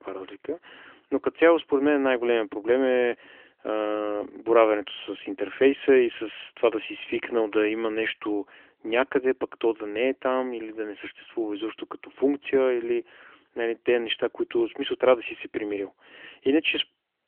разлика. Но като цяло, според мен, най-големият проблем е боравенето с интерфейса и с това да си свикнал да има нещо някъде, пък то да не е там, или да не съществува изобщо като функция, или не ли, те неща, които в смисъл трябва да си се примирил. Иначе